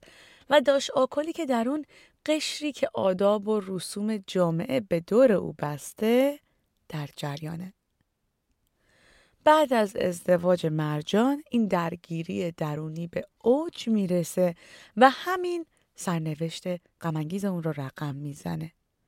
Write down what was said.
و داشت آکلی که در اون قشری که آداب و رسوم جامعه به دور او بسته در جریانه. بعد از ازدواج مرجان این درگیری درونی به اوج میرسه و همین سرنوشت غمانگیز اون رو رقم میزنه.